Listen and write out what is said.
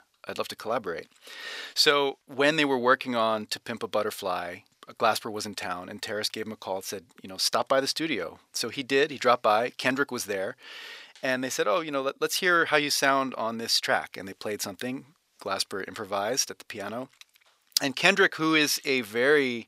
I'd love to collaborate. So, when they were working on To Pimp a Butterfly, Glasper was in town and Terrace gave him a call and said, you know, stop by the studio. So he did, he dropped by, Kendrick was there, and they said, oh, you know, let's hear how you sound on this track. And they played something. Glasper improvised at the piano. And Kendrick, who is a very